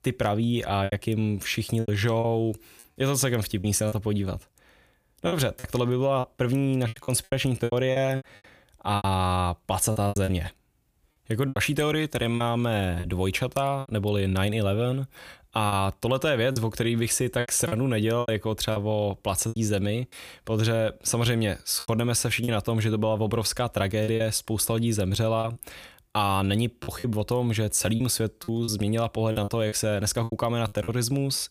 ty praví a jak jim všichni lžou. Je to celkem vtipný se na to podívat. No dobře, tak tohle by byla první naše konspirační teorie a pacatá země. Jako další teorie, tady máme dvojčata, neboli 9-11. A tohle je věc, o který bych si tak sranu nedělal, jako třeba o placatý zemi, protože samozřejmě shodneme se všichni na tom, že to byla obrovská tragédie, spousta lidí zemřela, a není pochyb o tom, že celému světu změnila pohled na to, jak se dneska koukáme na terorismus,